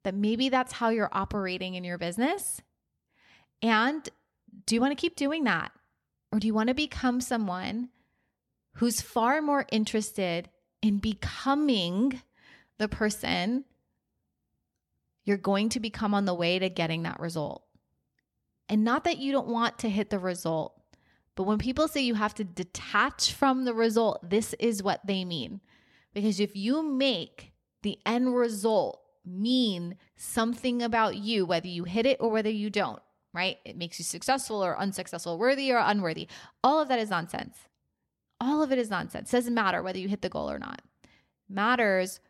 That maybe that's how you're operating in your business? And do you wanna keep doing that? Or do you wanna become someone who's far more interested in becoming the person you're going to become on the way to getting that result? And not that you don't want to hit the result, but when people say you have to detach from the result, this is what they mean. Because if you make the end result, Mean something about you, whether you hit it or whether you don't, right? It makes you successful or unsuccessful, worthy or unworthy. All of that is nonsense. All of it is nonsense. It doesn't matter whether you hit the goal or not. It matters